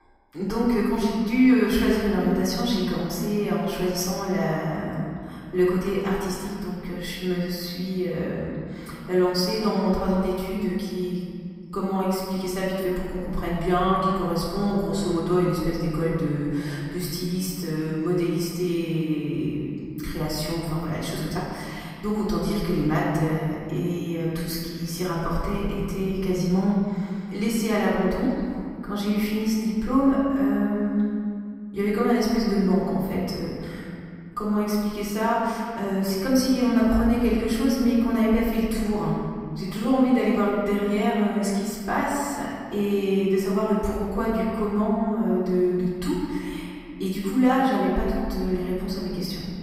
Donc quand j'ai dû choisir une orientation, j'ai commencé en choisissant la, le côté artistique. Donc je me suis euh, lancée dans trois ans d'études qui... Comment expliquer ça vite fait pour qu'on comprenne bien, qui correspond, grosso modo, à une espèce d'école de, de styliste, modéliste et création, enfin voilà, les choses comme ça. Donc autant dire que les maths et tout ce qui s'y rapportait étaient quasiment laissés à l'abandon. Quand j'ai eu fini ce diplôme, euh, il y avait comme un espèce de manque en fait. Euh, comment expliquer ça euh, C'est comme si on apprenait quelque chose mais qu'on n'avait pas fait le tour. J'ai toujours envie d'aller voir derrière euh, ce qui se passe et de savoir le pourquoi du comment euh, de, de tout. Et du coup là, j'avais pas toutes les réponses à mes questions.